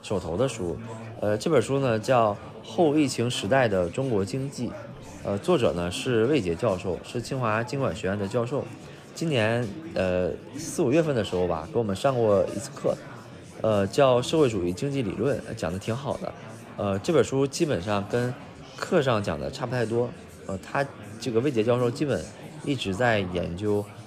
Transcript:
手头的书。呃，这本书呢叫《后疫情时代的中国经济》，呃，作者呢是魏杰教授，是清华经管学院的教授，今年呃四五月份的时候吧，给我们上过一次课，呃，叫《社会主义经济理论》，讲的挺好的。呃，这本书基本上跟课上讲的差不太多。呃，他这个魏杰教授基本一直在研究